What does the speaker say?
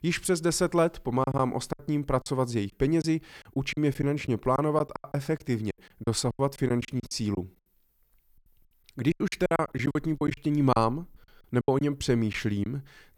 Již přes 10 let pomáhám ostatním pracovat s jejich penězi, učím je finančně plánovat a efektivně dosahovat finančních cílů. Když už teda životní pojištění mám, nebo o něm přemýšlím,